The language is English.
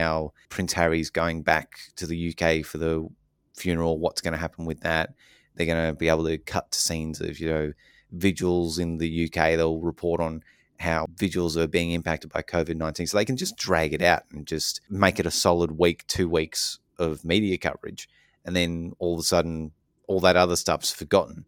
Prince Harry's going back to the UK for the funeral. What's going to happen with that? They're going to be able to cut to scenes of, you know, vigils in the UK. They'll report on how vigils are being impacted by COVID 19. So they can just drag it out and just make it a solid week, two weeks of media coverage. And then all of a sudden, all that other stuff's forgotten.